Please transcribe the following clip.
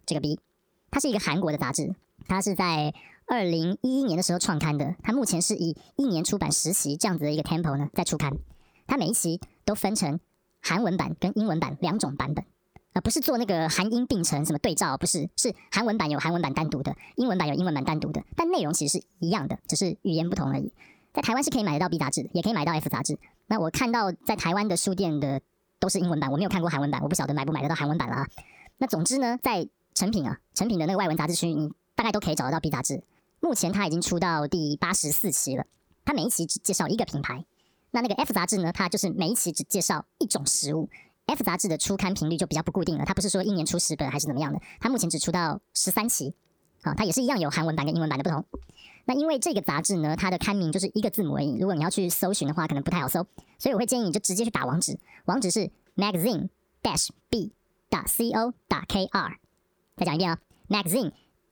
这个 B，它是一个韩国的杂志，它是在二零一一年的时候创刊的，它目前是以一年出版十期这样子的一个 temple 呢在出刊，它每一期都分成。韩文版跟英文版两种版本，呃，不是做那个韩英并成什么对照，不是，是韩文版有韩文版单独的，英文版有英文版单独的，但内容其实是一样的，只是语言不同而已。在台湾是可以买得到 B 杂志，也可以买得到 F 杂志。那我看到在台湾的书店的都是英文版，我没有看过韩文版，我不晓得买不买得到韩文版了啊。那总之呢，在成品啊。成品的那个外文杂志区，你大概都可以找得到 B 杂志。目前它已经出到第八十四期了，它每一期只介绍一个品牌。那那个 F 杂志呢？它就是每一期只介绍一种食物。F 杂志的出刊频率就比较不固定了，它不是说一年出十本还是怎么样的。它目前只出到十三期，好，它也是一样有韩文版跟英文版的不同。那因为这个杂志呢，它的刊名就是一个字母而已。如果你要去搜寻的话，可能不太好搜，所以我会建议你就直接去打网址，网址是 magazine dash b d c o d k r。再讲一遍啊，magazine